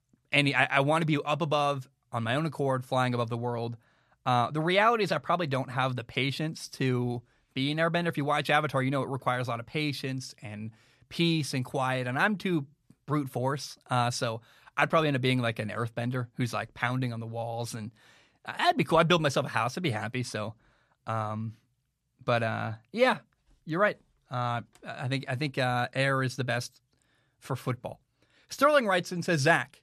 any. I, I want to be up above on my own accord, flying above the world. Uh, the reality is, I probably don't have the patience to be an airbender. If you watch Avatar, you know it requires a lot of patience and peace and quiet. And I'm too brute force, uh, so I'd probably end up being like an earthbender who's like pounding on the walls. And I, I'd be cool. I'd build myself a house. I'd be happy. So, um, but uh, yeah, you're right. Uh, I think I think uh, air is the best for football. Sterling writes and says, Zach,